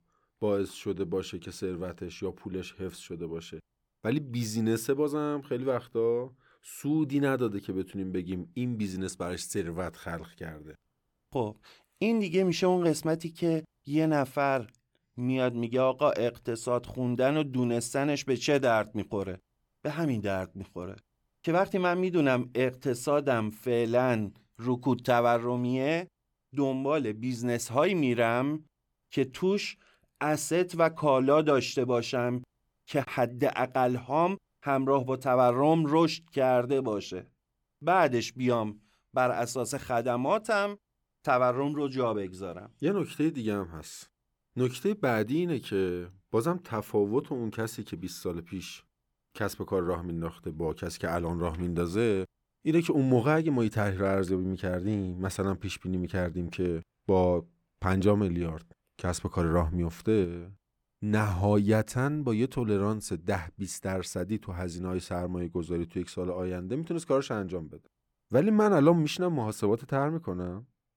باعث شده باشه که ثروتش یا پولش حفظ شده باشه ولی بیزینسه بازم خیلی وقتا سودی نداده که بتونیم بگیم این بیزینس براش ثروت خلق کرده خب این دیگه میشه اون قسمتی که یه نفر میاد میگه آقا اقتصاد خوندن و دونستنش به چه درد میخوره به همین درد میخوره که وقتی من میدونم اقتصادم فعلا رکود تورمیه دنبال بیزنس هایی میرم که توش اسد و کالا داشته باشم که حد اقل هام همراه با تورم رشد کرده باشه بعدش بیام بر اساس خدماتم تورم رو جا بگذارم یه نکته دیگه هم هست نکته بعدی اینه که بازم تفاوت اون کسی که 20 سال پیش کسب کار راه مینداخته با کسی که الان راه میندازه اینه که اون موقع اگه ما یه تحریر رو ارزیابی میکردیم مثلا پیش بینی کردیم که با پنجا میلیارد کسب و کار راه میافته نهایتا با یه تولرانس ده 20 درصدی تو هزینه های سرمایه گذاری تو یک سال آینده میتونست کارش انجام بده ولی من الان میشینم محاسبات تر میکنم